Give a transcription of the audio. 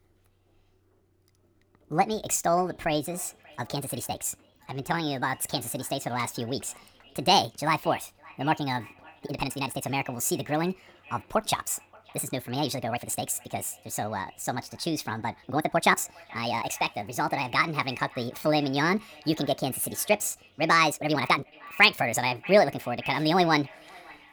Let me extol the praises of Kansas City steaks. I've been telling you about Kansas City steaks for the last few weeks. Today, July Fourth, the marking of the independence of the United States of America, will see the grilling of pork chops. This is new for me. I usually go right for the steaks because there's so uh, so much to choose from. But I'm going with the pork chops. I uh, expect the result that I have gotten, having cooked the filet mignon. You can get Kansas City strips. Rib-eyes, whatever you want. I've gotten frankfurters that I'm really looking forward to cut. I'm the only one.